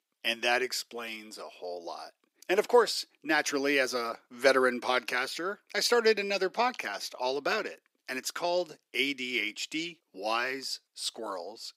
and that explains a whole lot. And of course, naturally, as a veteran podcaster, I started another podcast all about it. And it's called ADHD Wise Squirrels.